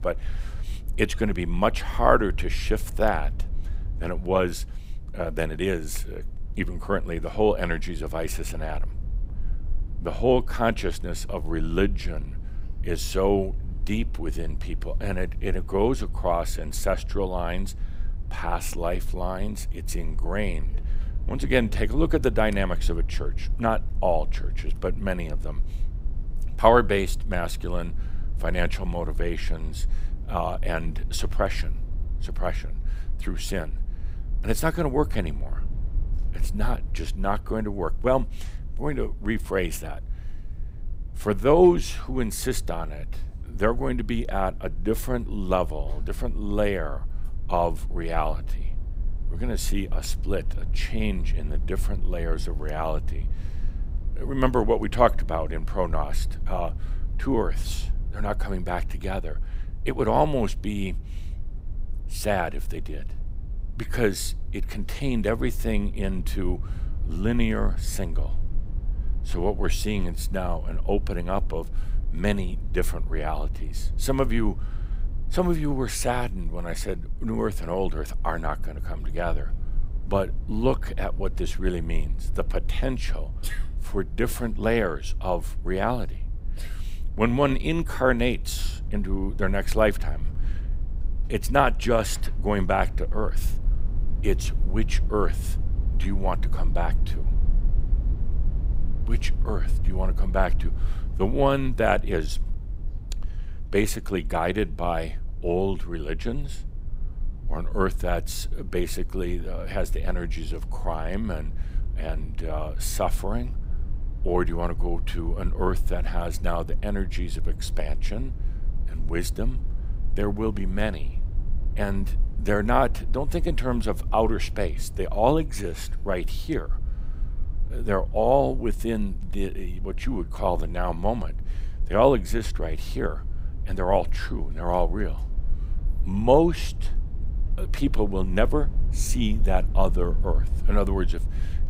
but it's going to be much harder to shift that than it was uh, than it is uh, even currently the whole energies of isis and adam the whole consciousness of religion is so deep within people and it, and it goes across ancestral lines past lifelines it's ingrained once again, take a look at the dynamics of a church, not all churches, but many of them. power-based, masculine, financial motivations uh, and suppression. suppression through sin. and it's not going to work anymore. it's not just not going to work. well, i'm going to rephrase that. for those who insist on it, they're going to be at a different level, a different layer of reality. We're going to see a split, a change in the different layers of reality. Remember what we talked about in Pronost: uh, two Earths, they're not coming back together. It would almost be sad if they did, because it contained everything into linear single. So, what we're seeing is now an opening up of many different realities. Some of you some of you were saddened when I said New Earth and Old Earth are not going to come together. But look at what this really means the potential for different layers of reality. When one incarnates into their next lifetime, it's not just going back to Earth, it's which Earth do you want to come back to? Which Earth do you want to come back to? The one that is basically guided by. Old religions, or an earth that's basically uh, has the energies of crime and, and uh, suffering, or do you want to go to an earth that has now the energies of expansion and wisdom? There will be many. And they're not, don't think in terms of outer space. They all exist right here. They're all within the, what you would call the now moment. They all exist right here, and they're all true and they're all real. Most people will never see that other earth. In other words, if